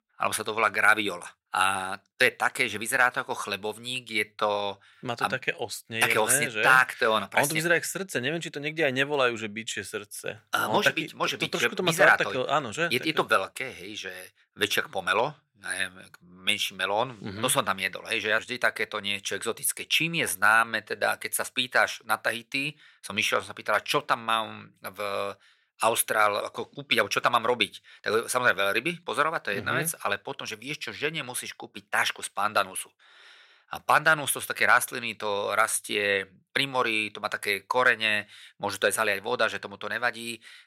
alebo sa to volá graviola. A to je také, že vyzerá to ako chlebovník, je to... Má to a, také ostne, že? Také ostne. tak, to je ono. Presne. A on to vyzerá ako srdce, neviem, či to niekde aj nevolajú, že byčie srdce. A môže taký, byť, môže to byť. Je to, byť, to že trošku to má také, také, áno, že? Je to to veľké, hej, že večer pomelo, ne, menší melón, no uh-huh. som tam jedol, hej, že je vždy takéto niečo exotické. Čím je známe, teda keď sa spýtaš na Tahiti, som išiel som sa pýtala, čo tam mám v austrál, ako kúpiť, alebo čo tam mám robiť. Tak samozrejme, veľa ryby, to je jedna mm-hmm. vec, ale potom, že vieš čo, že nemusíš kúpiť tašku z pandanusu. A pandanus, to sú také rastliny, to rastie pri mori, to má také korene, môžu to aj zaliať voda, že tomu to nevadí.